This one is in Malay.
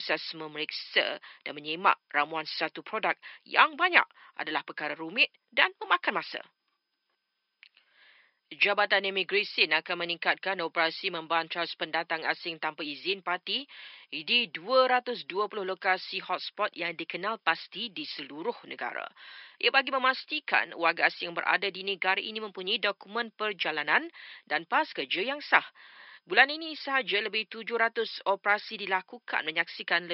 memeriksa dan menyemak ramuan sesuatu produk yang banyak adalah perkara rumit dan memakan masa. Jabatan Imigresen akan meningkatkan operasi membantas pendatang asing tanpa izin parti di 220 lokasi hotspot yang dikenal pasti di seluruh negara. Ia bagi memastikan warga asing yang berada di negara ini mempunyai dokumen perjalanan dan pas kerja yang sah. Bulan ini sahaja lebih 700 operasi dilakukan menyaksikan